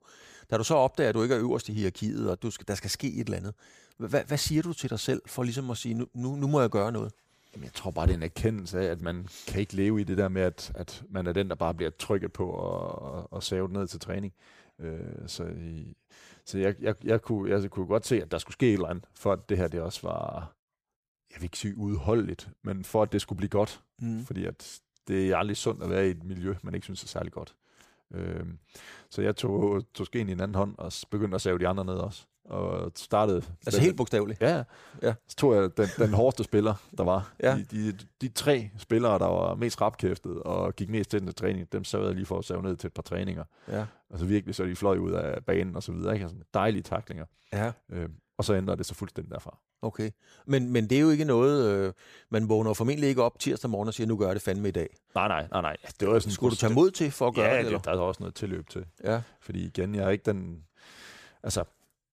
Da du så opdager, at du ikke er øverst i hierarkiet, og du skal, der skal ske et eller andet, hvad siger du til dig selv for ligesom at sige, nu, nu må jeg gøre noget? jeg tror bare det er en erkendelse af at man kan ikke leve i det der med at at man er den der bare bliver trykket på og og, og save det ned til træning øh, så, i, så jeg, jeg, jeg kunne jeg kunne godt se at der skulle ske noget for at det her det også var jeg vil ikke sige udholdeligt men for at det skulle blive godt mm. fordi at det er aldrig sundt at være i et miljø man ikke synes er særlig godt så jeg tog, tog, skeen i en anden hånd, og begyndte at save de andre ned også. Og startede... Altså den, helt bogstaveligt? Ja, ja, Så tog jeg den, den hårdeste spiller, der var. Ja. De, de, de, tre spillere, der var mest rapkæftet, og gik mest til den der træning, dem savede jeg lige for at savne ned til et par træninger. Ja. Og så altså virkelig så de fløj ud af banen og så videre. Ikke? Sådan dejlige taklinger. Ja. Øhm og så ændrer det så fuldstændig derfra. Okay, men, men det er jo ikke noget, øh, man vågner formentlig ikke op tirsdag morgen og siger, nu gør jeg det fandme i dag. Nej, nej, nej, nej. Det var jo sådan, Skulle brugstæt... du tage mod til for at gøre ja, det? Ja, der er også noget til løb til. Ja. Fordi igen, jeg er ikke den... Altså,